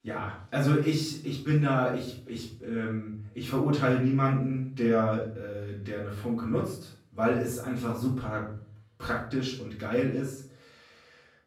ja, also ich, ich bin da, ich, ich, ähm, ich verurteile niemanden, der, äh, der eine Funke nutzt, weil es einfach super praktisch und geil ist.